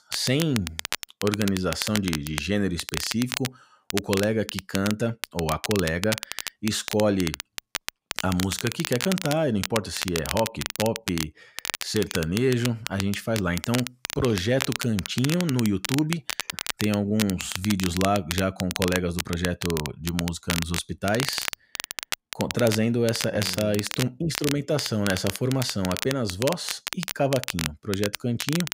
sem organização de, de gênero específico, o colega que canta ou a colega escolhe a música que quer cantar, não importa se é rock, pop, sertanejo, a gente faz lá. Então, Projeto Cantinho no YouTube, tem alguns vídeos lá já com colegas do projeto de música nos hospitais. Co- trazendo essa essa estru- instrumentação nessa né? formação, apenas voz e cavaquinho. Projeto Cantinho.